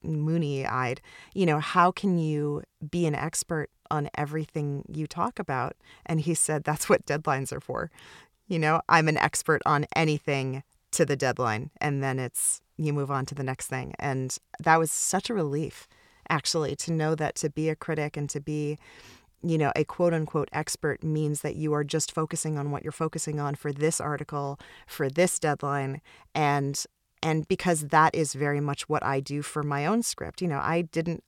moony eyed, you know, how can you be an expert on everything you talk about? And he said, that's what deadlines are for. You know, I'm an expert on anything to the deadline. And then it's, you move on to the next thing. And that was such a relief, actually, to know that to be a critic and to be. You know, a quote-unquote expert means that you are just focusing on what you're focusing on for this article, for this deadline, and and because that is very much what I do for my own script. You know, I didn't.